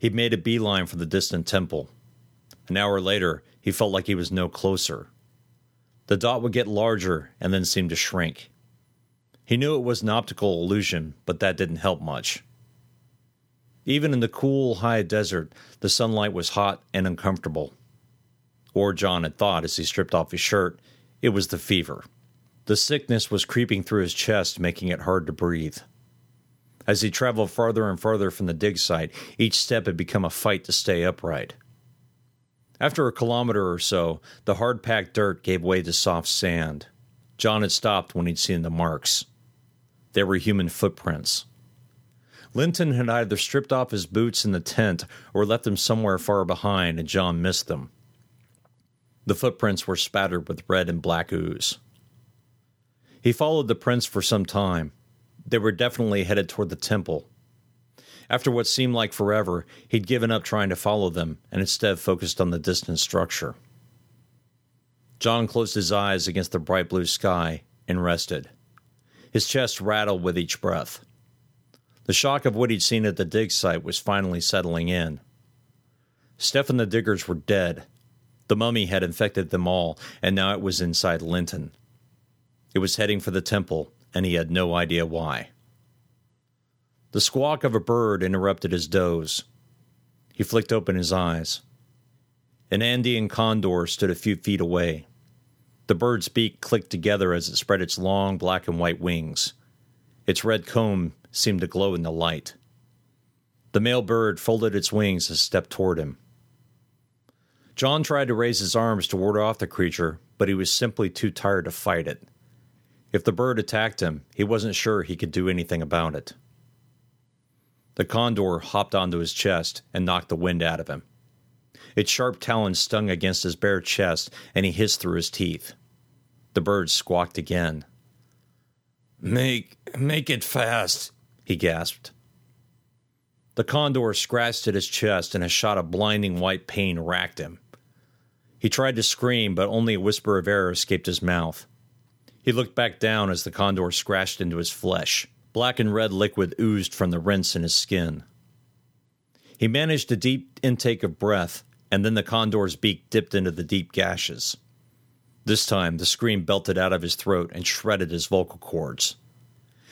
he'd made a bee line for the distant temple. an hour later, he felt like he was no closer. the dot would get larger and then seem to shrink. He knew it was an optical illusion, but that didn't help much. Even in the cool, high desert, the sunlight was hot and uncomfortable. Or, John had thought as he stripped off his shirt, it was the fever. The sickness was creeping through his chest, making it hard to breathe. As he traveled farther and farther from the dig site, each step had become a fight to stay upright. After a kilometer or so, the hard packed dirt gave way to soft sand. John had stopped when he'd seen the marks. They were human footprints. Linton had either stripped off his boots in the tent or left them somewhere far behind, and John missed them. The footprints were spattered with red and black ooze. He followed the prints for some time. They were definitely headed toward the temple after what seemed like forever. He'd given up trying to follow them and instead focused on the distant structure. John closed his eyes against the bright blue sky and rested. His chest rattled with each breath. The shock of what he'd seen at the dig site was finally settling in. Steph and the diggers were dead. The mummy had infected them all, and now it was inside Linton. It was heading for the temple, and he had no idea why. The squawk of a bird interrupted his doze. He flicked open his eyes. An Andean condor stood a few feet away. The bird's beak clicked together as it spread its long black and white wings. Its red comb seemed to glow in the light. The male bird folded its wings and stepped toward him. John tried to raise his arms to ward off the creature, but he was simply too tired to fight it. If the bird attacked him, he wasn't sure he could do anything about it. The condor hopped onto his chest and knocked the wind out of him. Its sharp talons stung against his bare chest, and he hissed through his teeth. The bird squawked again. "Make make it fast," he gasped. The condor scratched at his chest and a shot of blinding white pain racked him. He tried to scream, but only a whisper of air escaped his mouth. He looked back down as the condor scratched into his flesh. Black and red liquid oozed from the rents in his skin. He managed a deep intake of breath, and then the condor's beak dipped into the deep gashes. This time, the scream belted out of his throat and shredded his vocal cords.